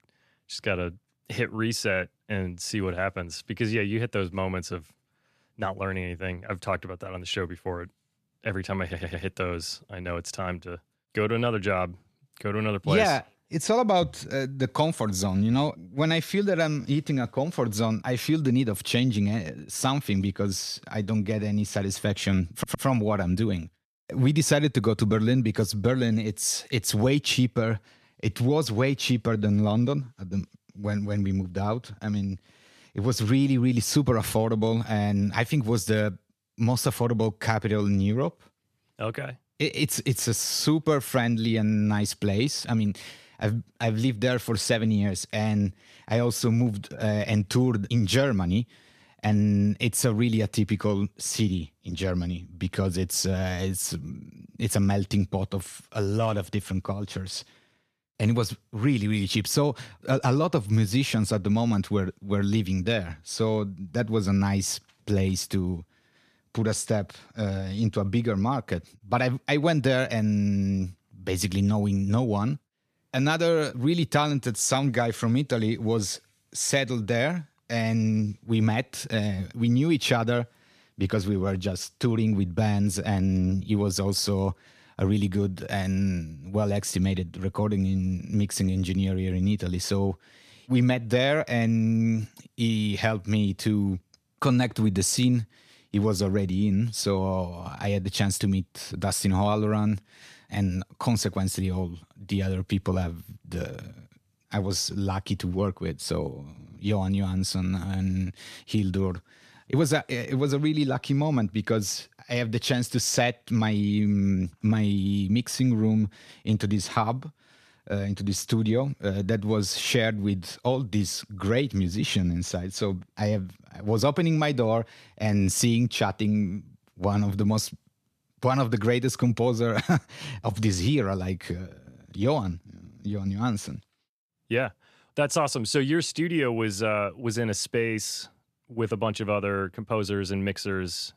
just gotta hit reset and see what happens. Because yeah, you hit those moments of not learning anything. I've talked about that on the show before. Every time I hit those, I know it's time to go to another job, go to another place. Yeah. It's all about uh, the comfort zone, you know. When I feel that I'm eating a comfort zone, I feel the need of changing something because I don't get any satisfaction from what I'm doing. We decided to go to Berlin because Berlin it's it's way cheaper. It was way cheaper than London at the, when when we moved out. I mean, it was really really super affordable and I think was the most affordable capital in Europe. Okay. It, it's it's a super friendly and nice place. I mean, I've I've lived there for seven years, and I also moved uh, and toured in Germany. And it's a really a typical city in Germany because it's, uh, it's it's a melting pot of a lot of different cultures. And it was really really cheap. So a, a lot of musicians at the moment were were living there. So that was a nice place to put a step uh, into a bigger market. But I I went there and basically knowing no one. Another really talented sound guy from Italy was settled there and we met. Uh, we knew each other because we were just touring with bands, and he was also a really good and well estimated recording and mixing engineer here in Italy. So we met there and he helped me to connect with the scene he was already in. So I had the chance to meet Dustin Hoaloran. And consequently, all the other people have the, I was lucky to work with, so Johan Johansson and Hildur, it was a it was a really lucky moment because I have the chance to set my my mixing room into this hub, uh, into this studio uh, that was shared with all these great musicians inside. So I have I was opening my door and seeing chatting one of the most. One of the greatest composer of this era, like uh, Johan uh, Johan Johansson. Yeah, that's awesome. So your studio was uh was in a space with a bunch of other composers and mixers,